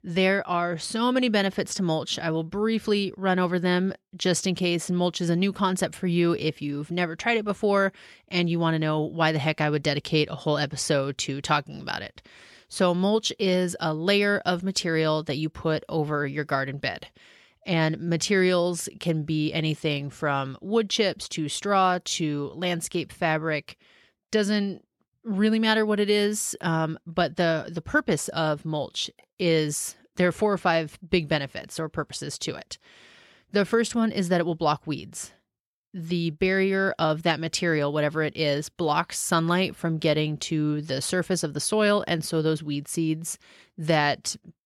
there are so many benefits to mulch i will briefly run over them just in case mulch is a new concept for you if you've never tried it before and you want to know why the heck i would dedicate a whole episode to talking about it so mulch is a layer of material that you put over your garden bed and materials can be anything from wood chips to straw to landscape fabric. doesn't really matter what it is. Um, but the the purpose of mulch is there are four or five big benefits or purposes to it. The first one is that it will block weeds. The barrier of that material, whatever it is, blocks sunlight from getting to the surface of the soil, and so those weed seeds that